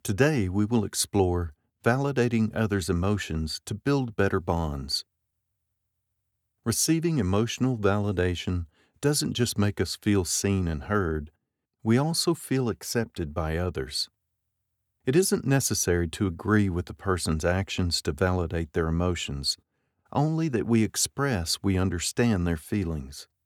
Today, we will explore validating others’ emotions to build better bonds. Receiving emotional validation doesn't just make us feel seen and heard, we also feel accepted by others. It isn't necessary to agree with the person's actions to validate their emotions, only that we express we understand their feelings.